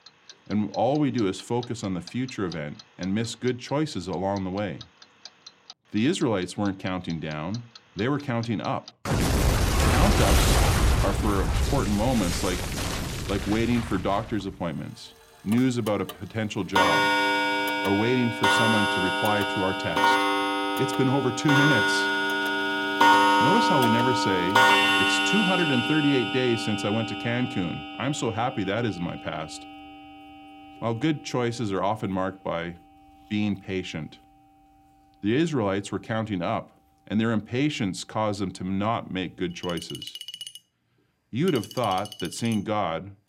and all we do is focus on the future event and miss good choices along the way. The Israelites weren't counting down, they were counting up. Count-ups are for important moments like, like waiting for doctor's appointments, news about a potential job, or waiting for someone to reply to our text. It's been over two minutes. Notice how we never say, it's 238 days since I went to Cancun. I'm so happy that is in my past. While well, good choices are often marked by being patient, the Israelites were counting up. And their impatience caused them to not make good choices. You'd have thought that seeing God